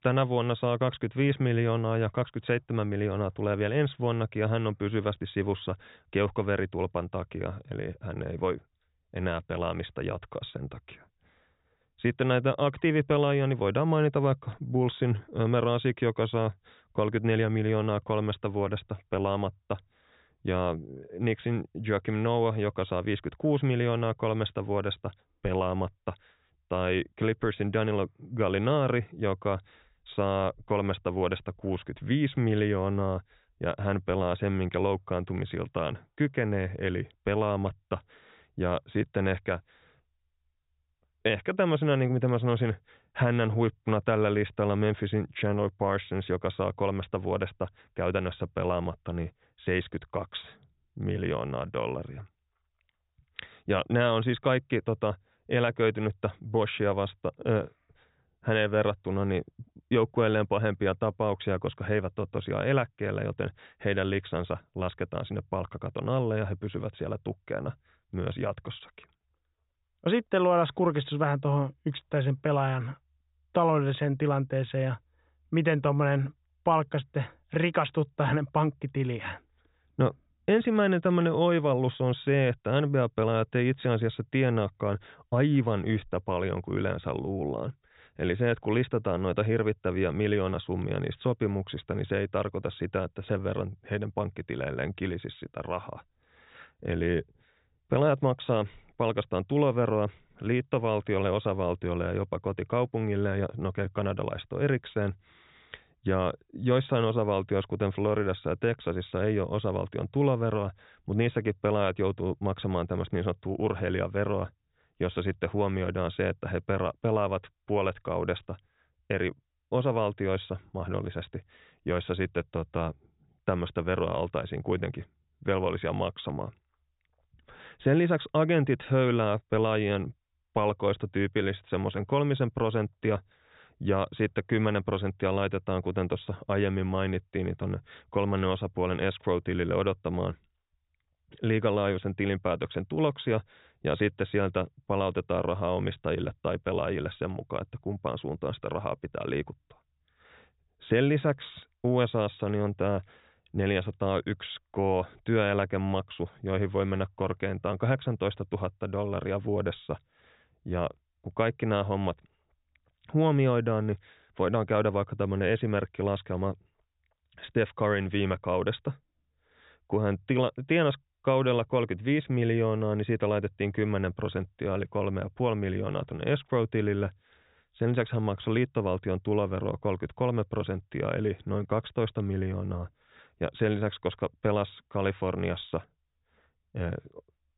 tänä vuonna saa 25 miljoonaa ja 27 miljoonaa tulee vielä ensi vuonnakin ja hän on pysyvästi sivussa keuhkoveritulpan takia, eli hän ei voi enää pelaamista jatkaa sen takia. Sitten näitä aktiivipelaajia, niin voidaan mainita vaikka Bullsin Merasik, joka saa 34 miljoonaa kolmesta vuodesta pelaamatta. Ja Nixin Joachim Noah, joka saa 56 miljoonaa kolmesta vuodesta pelaamatta. Tai Clippersin Danilo Gallinari, joka saa kolmesta vuodesta 65 miljoonaa. Ja hän pelaa sen, minkä loukkaantumisiltaan kykenee, eli pelaamatta. Ja sitten ehkä ehkä tämmöisenä, niin kuin mitä mä sanoisin, hännän huippuna tällä listalla Memphisin Channel Parsons, joka saa kolmesta vuodesta käytännössä pelaamatta, niin 72 miljoonaa dollaria. Ja nämä on siis kaikki tota, eläköitynyttä Boschia vasta ö, verrattuna niin joukkueelleen pahempia tapauksia, koska he eivät ole tosiaan eläkkeellä, joten heidän liksansa lasketaan sinne palkkakaton alle ja he pysyvät siellä tukkeena myös jatkossakin. No sitten luodaan kurkistus vähän tuohon yksittäisen pelaajan taloudelliseen tilanteeseen ja miten tuommoinen palkka sitten rikastuttaa hänen pankkitiliään. No ensimmäinen tämmöinen oivallus on se, että NBA-pelaajat ei itse asiassa tienaakaan aivan yhtä paljon kuin yleensä luullaan. Eli se, että kun listataan noita hirvittäviä miljoonasummia niistä sopimuksista, niin se ei tarkoita sitä, että sen verran heidän pankkitileilleen kilisisi sitä rahaa. Eli pelaajat maksaa palkastaan tuloveroa liittovaltiolle, osavaltiolle ja jopa kotikaupungille ja no oke, kanadalaisto erikseen. Ja joissain osavaltioissa, kuten Floridassa ja Teksasissa, ei ole osavaltion tuloveroa, mutta niissäkin pelaajat joutuu maksamaan tämmöistä niin sanottua urheilijaveroa, jossa sitten huomioidaan se, että he pelaavat puolet kaudesta eri osavaltioissa mahdollisesti, joissa sitten tota, tämmöistä veroa altaisiin kuitenkin velvollisia maksamaan. Sen lisäksi agentit höylää pelaajien palkoista tyypillisesti semmoisen kolmisen prosenttia, ja sitten 10 prosenttia laitetaan, kuten tuossa aiemmin mainittiin, niin tuonne kolmannen osapuolen escrow-tilille odottamaan liikalaajuisen tilinpäätöksen tuloksia, ja sitten sieltä palautetaan rahaa omistajille tai pelaajille sen mukaan, että kumpaan suuntaan sitä rahaa pitää liikuttaa. Sen lisäksi USA niin on tämä. 401k työeläkemaksu, joihin voi mennä korkeintaan 18 000 dollaria vuodessa. Ja kun kaikki nämä hommat huomioidaan, niin voidaan käydä vaikka tämmöinen esimerkki Steph Curryn viime kaudesta. Kun hän tila- tienasi kaudella 35 miljoonaa, niin siitä laitettiin 10 prosenttia, eli 3,5 miljoonaa tuonne escrow-tilille. Sen lisäksi hän maksoi liittovaltion tuloveroa 33 prosenttia, eli noin 12 miljoonaa. Ja sen lisäksi, koska pelas Kaliforniassa,